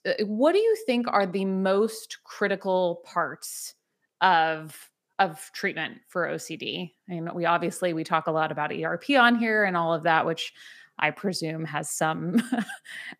what do you think are the most critical parts of of treatment for ocd I and mean, we obviously we talk a lot about erp on here and all of that which i presume has some